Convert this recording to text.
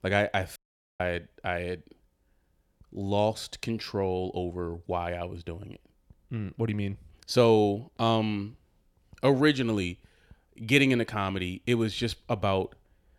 Like I, I felt I I had lost control over why I was doing it. Mm, what do you mean? So, um originally getting into comedy it was just about